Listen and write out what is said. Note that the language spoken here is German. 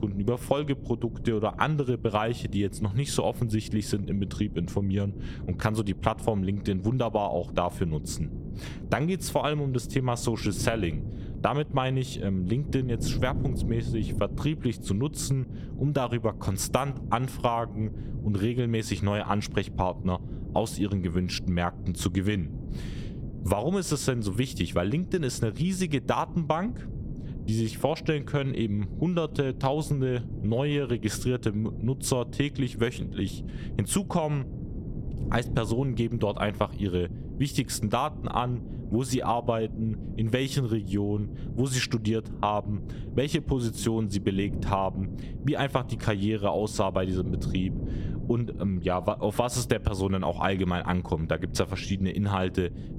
über Folgeprodukte oder andere Bereiche, die jetzt noch nicht so offensichtlich sind im Betrieb informieren und kann so die Plattform LinkedIn wunderbar auch dafür nutzen. Dann geht es vor allem um das Thema Social Selling. Damit meine ich LinkedIn jetzt schwerpunktmäßig vertrieblich zu nutzen, um darüber konstant anfragen und regelmäßig neue Ansprechpartner aus ihren gewünschten Märkten zu gewinnen. Warum ist es denn so wichtig? Weil LinkedIn ist eine riesige Datenbank die sich vorstellen können, eben hunderte, tausende neue registrierte Nutzer täglich, wöchentlich hinzukommen. Als Personen geben dort einfach ihre wichtigsten Daten an, wo sie arbeiten, in welchen Regionen, wo sie studiert haben, welche Positionen sie belegt haben, wie einfach die Karriere aussah bei diesem Betrieb und ähm, ja, auf was es der Person dann auch allgemein ankommt. Da gibt es ja verschiedene Inhalte,